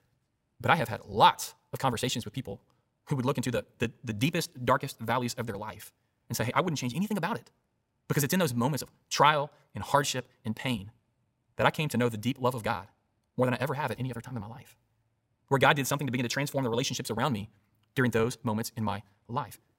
But I have had lots of conversations with people who would look into the. The, the deepest, darkest valleys of their life, and say, Hey, I wouldn't change anything about it. Because it's in those moments of trial and hardship and pain that I came to know the deep love of God more than I ever have at any other time in my life. Where God did something to begin to transform the relationships around me during those moments in my life.